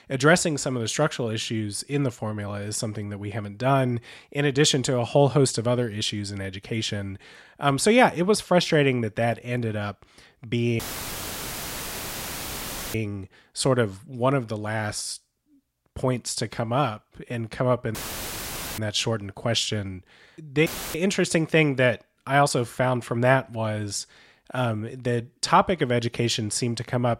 addressing some of the structural issues in the formula is something that we haven't done, in addition to a whole host of other issues in education. Um, so yeah, it was frustrating that that ended up. Being sort of one of the last points to come up and come up in that shortened question. The interesting thing that I also found from that was um, the topic of education seemed to come up